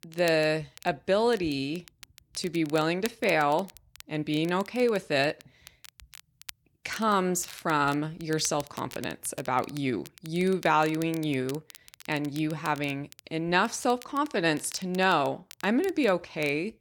the ability to be willing to fail and being okay with it. Comes from your self confidence about you, you valuing you, and you having enough self confidence to know I'm going to be okay